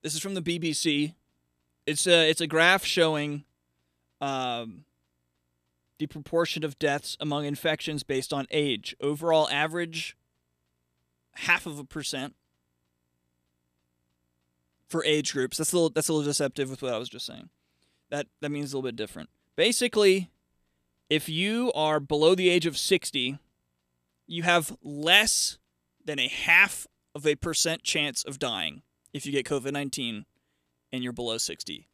this is from the bbc. it's a, it's a graph showing um, the proportion of deaths among infections based on age, overall average half of a percent for age groups that's a little that's a little deceptive with what I was just saying that that means a little bit different basically if you are below the age of 60 you have less than a half of a percent chance of dying if you get covid-19 and you're below 60